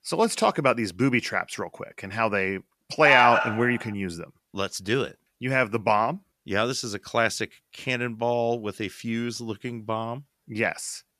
So let's talk about these booby traps real quick and how they play out and where you can use them. Let's do it. You have the bomb. Yeah, this is a classic cannonball with a fuse looking bomb. Yes.